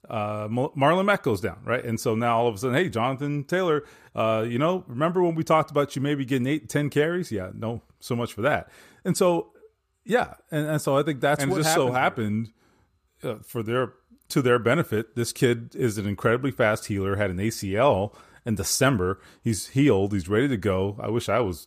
Uh, Marlon Mack goes down, right? And so now all of a sudden, hey, Jonathan Taylor, uh, you know, remember when we talked about you maybe getting eight, ten carries? Yeah, no, so much for that. And so, yeah, and and so I think that's what just so happened uh, for their to their benefit. This kid is an incredibly fast healer. Had an ACL in december he's healed he's ready to go i wish i was